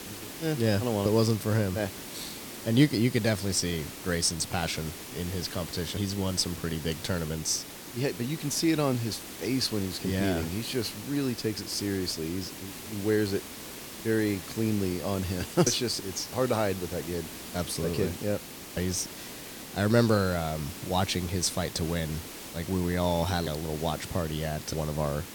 he He's like, eh, yeah, I don't want to. It him. wasn't for him. Nah. And you could, you could definitely see Grayson's passion in his competition. He's won some pretty big tournaments. Yeah. But you can see it on his face when he's competing. Yeah. He just really takes it seriously. He's, he, he wears it very cleanly on him. it's just, it's hard to hide with that kid. Absolutely. That kid. yep. He's, I remember um, watching his fight to win. Like we, we all had a little watch party at one of our